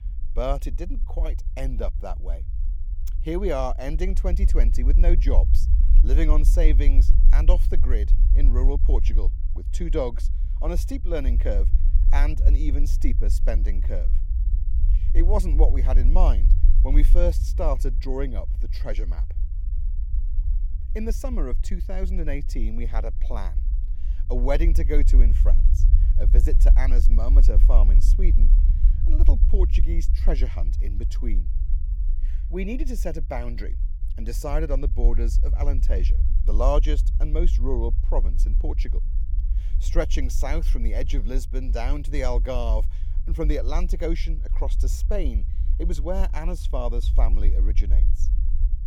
But it didn't quite end up that way. Here we are, ending 2020 with no jobs. Living on savings and off the grid in rural Portugal with two dogs on a steep learning curve and an even steeper spending curve. It wasn't what we had in mind when we first started drawing up the treasure map. In the summer of 2018, we had a plan a wedding to go to in France, a visit to Anna's mum at her farm in Sweden, and a little Portuguese treasure hunt in between. We needed to set a boundary. And decided on the borders of Alentejo, the largest and most rural province in Portugal. Stretching south from the edge of Lisbon down to the Algarve and from the Atlantic Ocean across to Spain, it was where Anna's father's family originates.